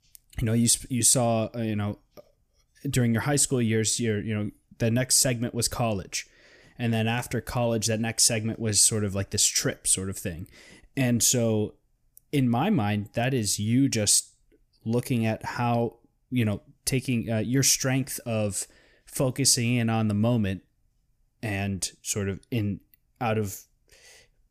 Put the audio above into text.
you know, you, you saw, you know, during your high school years, you're, you know, the next segment was college. And then after college, that next segment was sort of like this trip sort of thing. And so in my mind, that is you just looking at how, you know, taking uh, your strength of focusing in on the moment and sort of in, out of